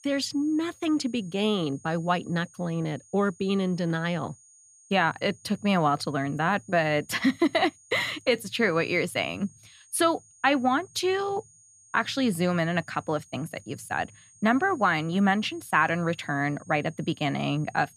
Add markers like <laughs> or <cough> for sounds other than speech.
there's nothing to be gained by white knuckling it or being in denial yeah it took me a while to learn that but <laughs> it's true what you're saying so I want to actually zoom in on a couple of things that you've said. Number one, you mentioned Saturn return right at the beginning of